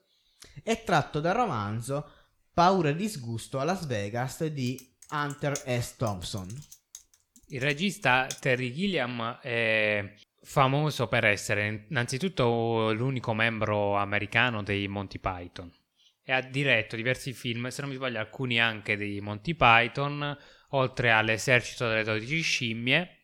e tratto dal romanzo Paura e Disgusto a Las Vegas di Hunter S. Thompson. Il regista Terry Gilliam è famoso per essere innanzitutto l'unico membro americano dei Monty Python e ha diretto diversi film, se non mi sbaglio alcuni anche dei Monty Python, Oltre all'Esercito delle 12 Scimmie,